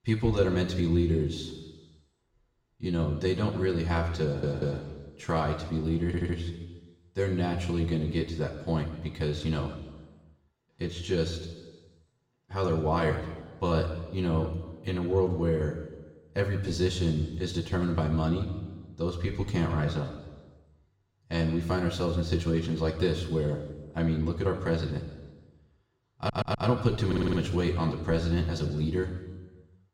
people that are meant to be leaders, you know, they don't really have to try to be leaders. They're naturally going to get to that point because, you know, it's just how they're wired. But, you know, in a world where Every position is determined by money, those people can't rise up. And we find ourselves in situations like this where, I mean, look at our president. I don't put too much weight on the president as a leader.